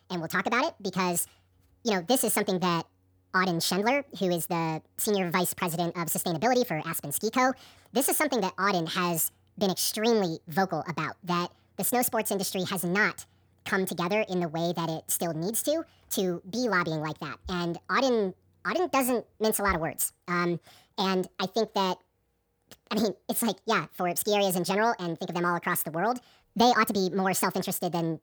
and we'll talk about it because you know this is something that Auden Schendler who is the senior vice president of sustainability for Aspen Ski Co this is something that Auden has been extremely vocal about that the snow sports industry has not come together in the way that it still needs to to be lobbying like that and auden auden doesn't mince a lot of words um, and i think that i mean it's like yeah for ski areas in general and think of them all across the world they ought to be more self-interested than